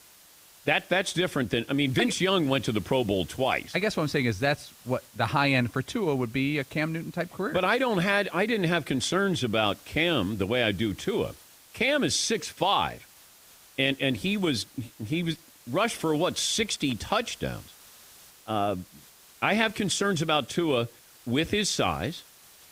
That that's different than I mean, Vince I guess, Young went to the Pro Bowl twice. I guess what I'm saying is that's what the high end for Tua would be a Cam Newton type career. But I don't had I didn't have concerns about Cam the way I do Tua. Cam is six five, and and he was he was. Rush for what 60 touchdowns. Uh, I have concerns about Tua with his size.